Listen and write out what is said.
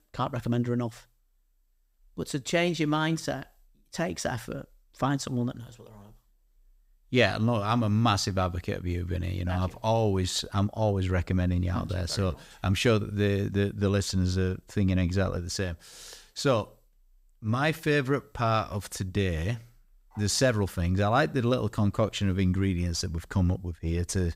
Can't recommend her enough. But to change your mindset takes effort. Find someone that knows what they're on about. Yeah, look, no, I'm a massive advocate of you being You know, you. I've always, I'm always recommending you out Thanks there. So much. I'm sure that the, the the listeners are thinking exactly the same. So my favorite part of today. There's several things. I like the little concoction of ingredients that we've come up with here to